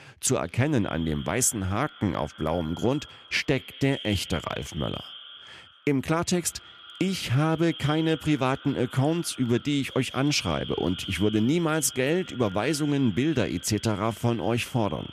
zu erkennen an dem weißen Haken auf blauem Grund steckt der echte Ralf Möller. Im Klartext, ich habe keine privaten Accounts, über die ich euch anschreibe, und ich würde niemals Geld, Überweisungen, Bilder etc. von euch fordern.